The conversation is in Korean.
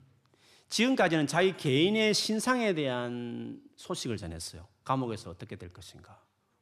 지금까지는 자기 개인의 신상에 대한 소식을 전했어요. 감옥에서 어떻게 될 것인가?